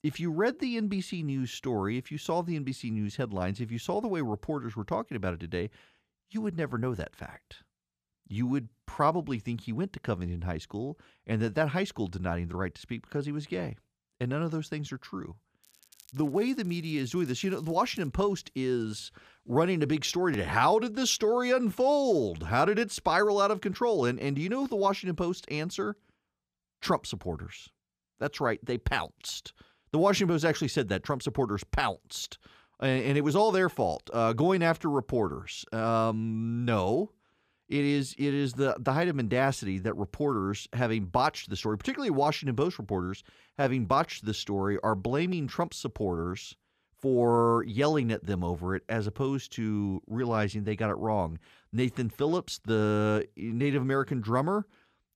If you read the NBC News story, if you saw the NBC News headlines, if you saw the way reporters were talking about it today, you would never know that fact. You would probably think he went to Covington High School and that that high school denied him the right to speak because he was gay. And none of those things are true. The way the media is doing this, you know, the Washington Post is running a big story. Today. How did this story unfold? How did it spiral out of control? And, and do you know the Washington Post answer? Trump supporters. That's right. They pounced. The Washington Post actually said that Trump supporters pounced. And, and it was all their fault uh, going after reporters. Um, no it is it is the the height of mendacity that reporters having botched the story particularly washington post reporters having botched the story are blaming trump supporters for yelling at them over it as opposed to realizing they got it wrong nathan phillips the native american drummer